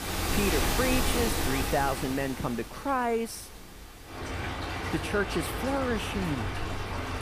Peter preaches. 3,000 men come to Christ. The church is flourishing.